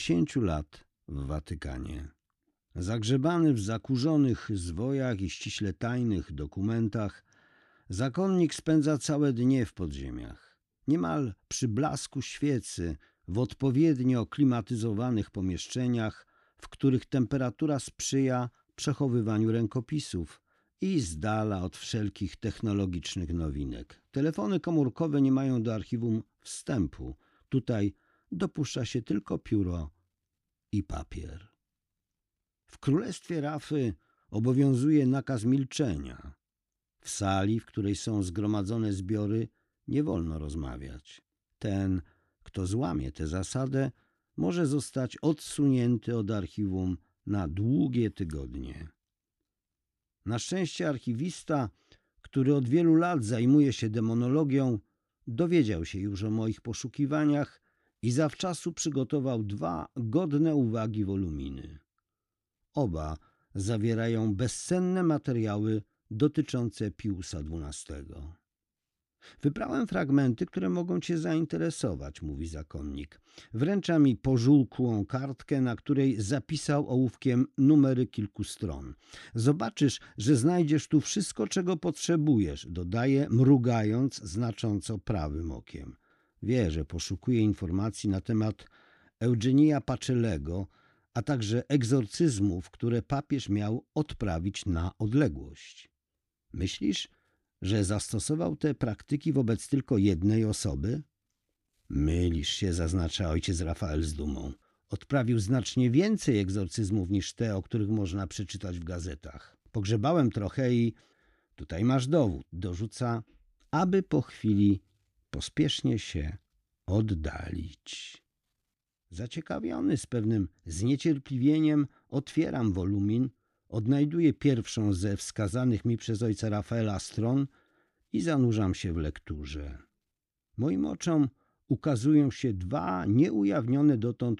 lat w Watykanie. Zagrzebany w zakurzonych zwojach i ściśle tajnych dokumentach, zakonnik spędza całe dnie w podziemiach, niemal przy blasku świecy, w odpowiednio klimatyzowanych pomieszczeniach, w których temperatura sprzyja przechowywaniu rękopisów i zdala od wszelkich technologicznych nowinek. Telefony komórkowe nie mają do archiwum wstępu, tutaj dopuszcza się tylko pióro i papier. W królestwie Rafy obowiązuje nakaz milczenia. W sali, w której są zgromadzone zbiory, nie wolno rozmawiać. Ten, kto złamie tę zasadę, może zostać odsunięty od archiwum na długie tygodnie. Na szczęście archiwista, który od wielu lat zajmuje się demonologią, dowiedział się już o moich poszukiwaniach i zawczasu przygotował dwa godne uwagi woluminy. Oba zawierają bezcenne materiały dotyczące piłsa XII. Wybrałem fragmenty, które mogą Cię zainteresować, mówi zakonnik. Wręcza mi pożółkłą kartkę, na której zapisał ołówkiem numery kilku stron. Zobaczysz, że znajdziesz tu wszystko, czego potrzebujesz, dodaje mrugając znacząco prawym okiem. Wierzę, poszukuje informacji na temat Eugenia Paczelego. A także egzorcyzmów, które papież miał odprawić na odległość. Myślisz, że zastosował te praktyki wobec tylko jednej osoby? Mylisz się, zaznacza ojciec Rafael z dumą. Odprawił znacznie więcej egzorcyzmów niż te, o których można przeczytać w gazetach. Pogrzebałem trochę i, tutaj masz dowód, dorzuca, aby po chwili pospiesznie się oddalić. Zaciekawiony z pewnym zniecierpliwieniem otwieram wolumin, odnajduję pierwszą ze wskazanych mi przez ojca Rafaela stron i zanurzam się w lekturze. Moim oczom ukazują się dwa nieujawnione dotąd